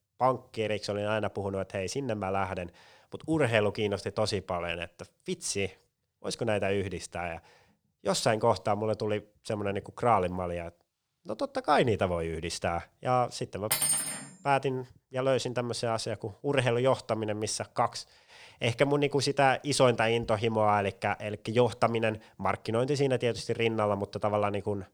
pankkiriksi olin aina puhunut, että hei, sinne mä lähden, mutta urheilu kiinnosti tosi paljon, että vitsi, voisiko näitä yhdistää, ja jossain kohtaa mulle tuli semmoinen niin kuin että no totta kai niitä voi yhdistää, ja sitten mä... Päätin ja löysin tämmöisen asian kuin urheilujohtaminen, missä kaksi ehkä mun niinku sitä isointa intohimoa, eli, eli johtaminen, markkinointi siinä tietysti rinnalla, mutta tavallaan niinku